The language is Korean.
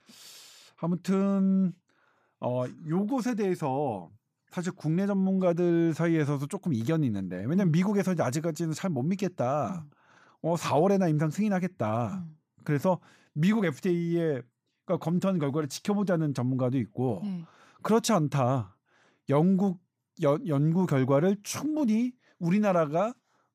네. 아무튼 어 요것에 대해서 사실 국내 전문가들 사이에서도 조금 이견이 있는데 왜냐면 미국에서 이제 아직까지는 잘못 믿겠다. 네. 어 4월에나 임상 승인하겠다. 네. 그래서 미국 FDA의 그러니까 검토한 결과를 지켜보자는 전문가도 있고 네. 그렇지 않다. 영국 연구 결과를 충분히 우리나라가